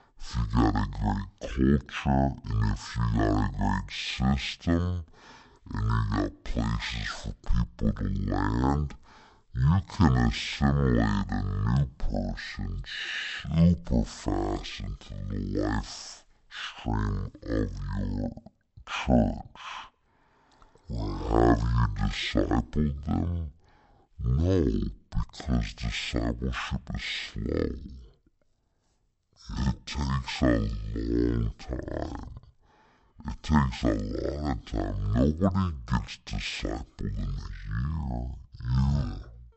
if you got a great culture and if you got a great system and you got places for people to land, you can assimilate a new person super fast into the life stream of your church. Right. Have you discipled them? No, because discipleship is slow. Yep. It takes a long time. It takes a lot of time. Nobody gets discipled in a year. You're